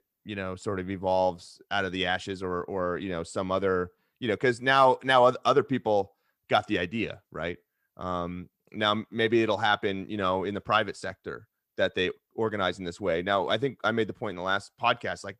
you know, sort of evolves out of the ashes, or or you know some other you know because now now other people got the idea right. Um, now maybe it'll happen, you know, in the private sector that they. Organized in this way. Now, I think I made the point in the last podcast, like